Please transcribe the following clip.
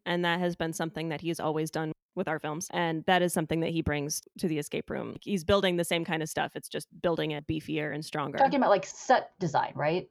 and that has been something that he's always done with our films and that is something that he brings to the escape room. He's building the same kind of stuff, it's just building it beefier and stronger. Talking about like set design, right?